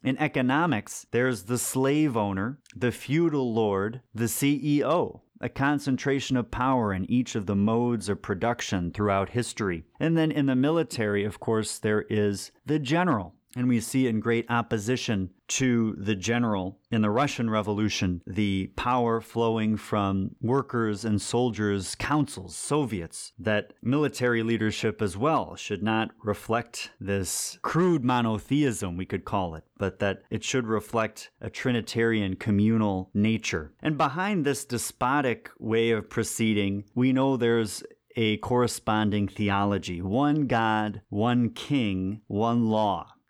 In economics, there's the slave owner, the feudal lord, the CEO. A concentration of power in each of the modes of production throughout history. And then, in the military, of course, there is the general. And we see in great opposition to the general in the Russian Revolution the power flowing from workers' and soldiers' councils, Soviets, that military leadership as well should not reflect this crude monotheism, we could call it, but that it should reflect a Trinitarian communal nature. And behind this despotic way of proceeding, we know there's a corresponding theology one God, one king, one law.